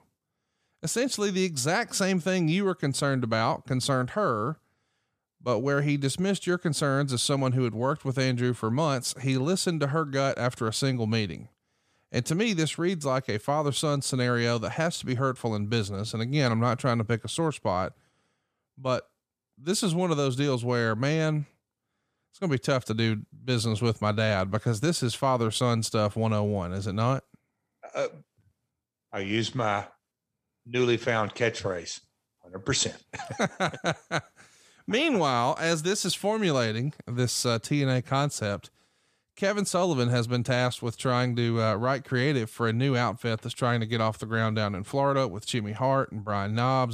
Essentially, the exact same thing you were concerned about concerned her, but where he dismissed your concerns as someone who had worked with Andrew for months, he listened to her gut after a single meeting. And to me, this reads like a father son scenario that has to be hurtful in business. And again, I'm not trying to pick a sore spot, but this is one of those deals where, man, it's going to be tough to do business with my dad because this is father son stuff 101, is it not? Uh, I use my newly found catchphrase 100%. Meanwhile, as this is formulating this uh, TNA concept, Kevin Sullivan has been tasked with trying to uh, write creative for a new outfit that's trying to get off the ground down in Florida with Jimmy Hart and Brian